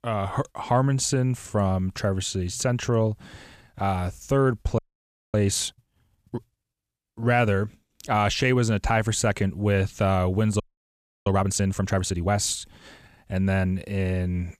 Harmonson from Traverse City Central. Uh, third place, r- rather, uh, Shay was in a tie for second with uh, Winslow Robinson from Traverse City West. And then in,